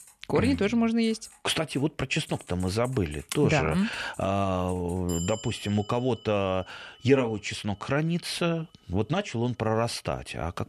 корни тоже можно есть кстати вот про чеснок то мы забыли тоже да. допустим у кого то яровой чеснок хранится вот начал он прорастать а как